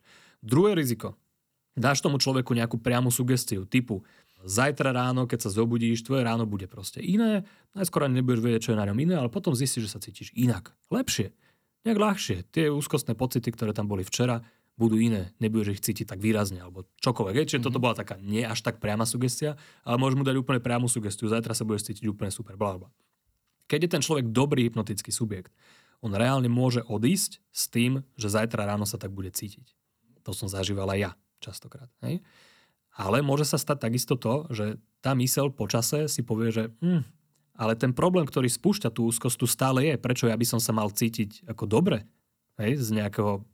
Druhé riziko. Dáš tomu človeku nejakú priamu sugestiu, typu zajtra ráno, keď sa zobudíš, tvoje ráno bude proste iné, najskôr ani nebudeš vedieť, čo je na ňom iné, ale potom zistíš, že sa cítiš inak, lepšie, nejak ľahšie. Tie úzkostné pocity, ktoré tam boli včera, budú iné, nebudú, že ich cíti tak výrazne alebo čokoľvek. Hej? Čiže mm-hmm. toto bola taká nie až tak priama sugestia, ale môžem mu dať úplne priamu sugestiu, zajtra sa bude cítiť úplne super, bla. Keď je ten človek dobrý hypnotický subjekt, on reálne môže odísť s tým, že zajtra ráno sa tak bude cítiť. To som zažívala aj ja častokrát. Hej? Ale môže sa stať takisto to, že tá myseľ po čase si povie, že, hm, ale ten problém, ktorý spúšťa tú úzkosť tu stále je, prečo ja by som sa mal cítiť ako dobre hej? z nejakého